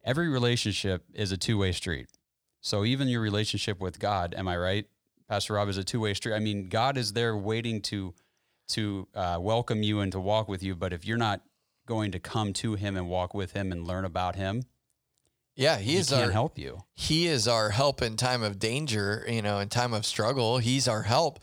every relationship is a two way street. So even your relationship with God, am I right, Pastor Rob? Is a two way street. I mean, God is there waiting to to uh, welcome you and to walk with you. But if you're not going to come to Him and walk with Him and learn about Him yeah he is he our help you. he is our help in time of danger you know in time of struggle he's our help